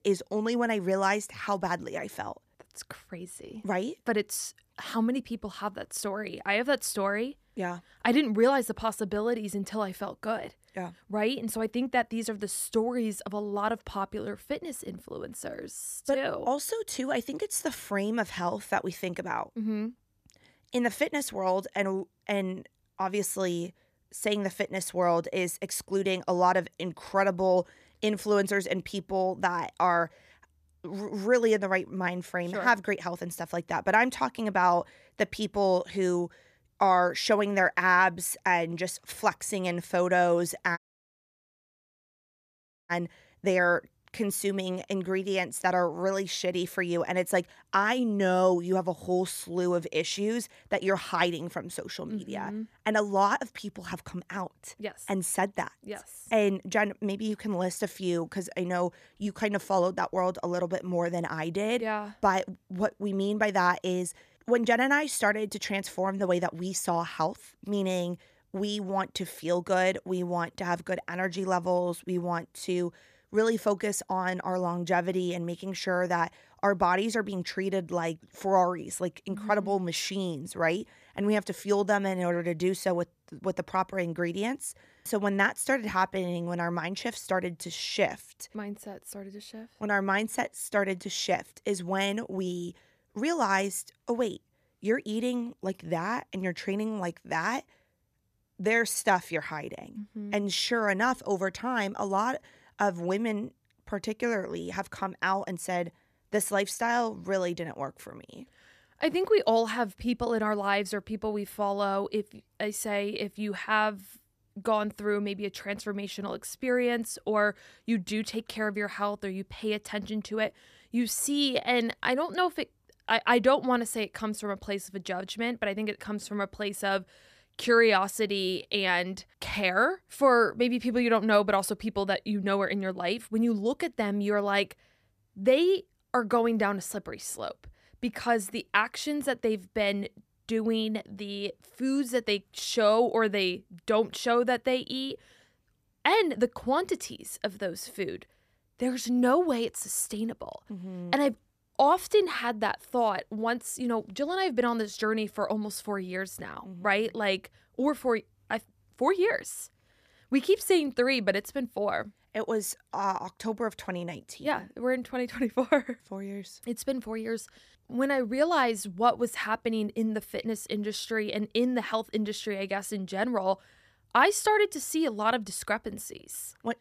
is only when I realized how badly I felt. That's crazy right but it's how many people have that story I have that story. Yeah, I didn't realize the possibilities until I felt good. Yeah, right. And so I think that these are the stories of a lot of popular fitness influencers but too. Also, too, I think it's the frame of health that we think about mm-hmm. in the fitness world, and and obviously, saying the fitness world is excluding a lot of incredible influencers and people that are really in the right mind frame, sure. have great health and stuff like that. But I'm talking about the people who are showing their abs and just flexing in photos and they're consuming ingredients that are really shitty for you. And it's like, I know you have a whole slew of issues that you're hiding from social media. Mm-hmm. And a lot of people have come out yes. and said that. Yes. And Jen, maybe you can list a few because I know you kind of followed that world a little bit more than I did. Yeah. But what we mean by that is when Jen and I started to transform the way that we saw health, meaning we want to feel good, we want to have good energy levels, We want to really focus on our longevity and making sure that our bodies are being treated like Ferraris, like incredible mm-hmm. machines, right? And we have to fuel them in order to do so with with the proper ingredients. So when that started happening, when our mind shift started to shift, mindset started to shift. When our mindset started to shift is when we realized, oh wait, you're eating like that and you're training like that, there's stuff you're hiding. Mm-hmm. And sure enough, over time, a lot of women particularly have come out and said, This lifestyle really didn't work for me. I think we all have people in our lives or people we follow, if I say if you have gone through maybe a transformational experience or you do take care of your health or you pay attention to it, you see and I don't know if it I, I don't want to say it comes from a place of a judgment, but I think it comes from a place of curiosity and care for maybe people you don't know but also people that you know are in your life when you look at them you're like they are going down a slippery slope because the actions that they've been doing the foods that they show or they don't show that they eat and the quantities of those food there's no way it's sustainable mm-hmm. and i've Often had that thought once you know Jill and I have been on this journey for almost four years now right like or four I, four years we keep saying three but it's been four it was uh, October of 2019 yeah we're in 2024 four years it's been four years when I realized what was happening in the fitness industry and in the health industry I guess in general. I started to see a lot of discrepancies. What,